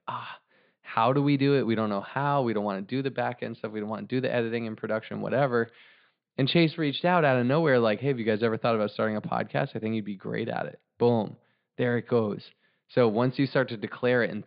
ah, how do we do it? We don't know how. We don't want to do the back end stuff. We don't want to do the editing and production, whatever and Chase reached out out of nowhere like hey have you guys ever thought about starting a podcast i think you'd be great at it boom there it goes so once you start to declare it and